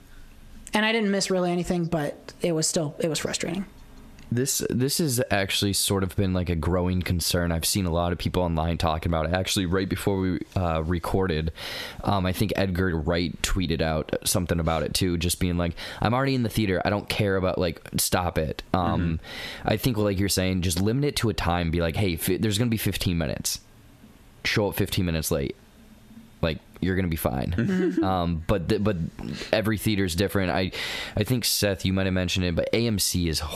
and I didn't miss really anything but it was still it was frustrating. This this is actually sort of been like a growing concern. I've seen a lot of people online talking about it actually right before we uh recorded. Um I think Edgar Wright tweeted out something about it too just being like I'm already in the theater. I don't care about like stop it. Um mm-hmm. I think like you're saying, just limit it to a time. Be like, hey, f- there's gonna be 15 minutes. Show up 15 minutes late, like you're gonna be fine. um, but th- but every theater is different. I I think Seth, you might have mentioned it, but AMC is